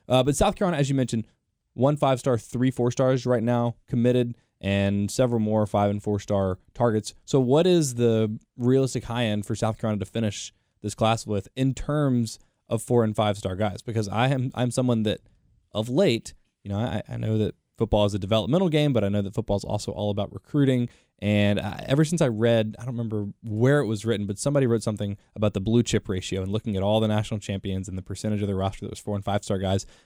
Uh, but South Carolina, as you mentioned, one five star, three four stars right now committed, and several more five and four star targets. So, what is the realistic high end for South Carolina to finish? This class with in terms of four and five star guys because I am I'm someone that of late you know I I know that football is a developmental game but I know that football is also all about recruiting and I, ever since I read I don't remember where it was written but somebody wrote something about the blue chip ratio and looking at all the national champions and the percentage of the roster that was four and five star guys